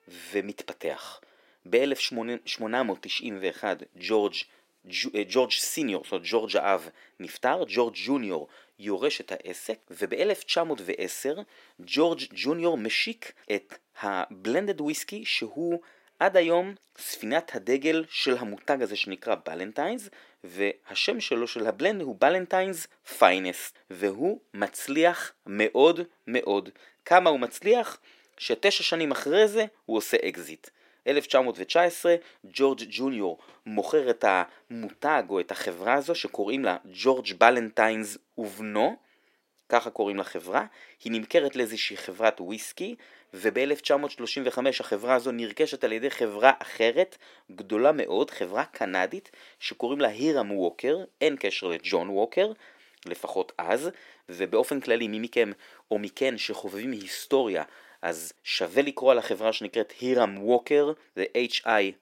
ומתפתח. ב-1891 ג'ורג', ג'ורג סיניור, זאת אומרת ג'ורג' האב נפטר, ג'ורג' ג'וניור יורש את העסק, וב-1910 ג'ורג' ג'וניור משיק את הבלנדד וויסקי שהוא עד היום ספינת הדגל של המותג הזה שנקרא בלנטיינס והשם שלו של הבלנד הוא בלנטיינס פיינס והוא מצליח מאוד מאוד. כמה הוא מצליח? שתשע שנים אחרי זה הוא עושה אקזיט. 1919 ג'ורג' ג'וניור מוכר את המותג או את החברה הזו שקוראים לה ג'ורג' בלנטיינס ובנו ככה קוראים לה חברה היא נמכרת לאיזושהי חברת וויסקי וב-1935 החברה הזו נרכשת על ידי חברה אחרת, גדולה מאוד, חברה קנדית, שקוראים לה הירם ווקר, אין קשר לג'ון ווקר, לפחות אז, ובאופן כללי מי מכם או מכן שחובבים היסטוריה, אז שווה לקרוא על החברה שנקראת הירם ווקר, זה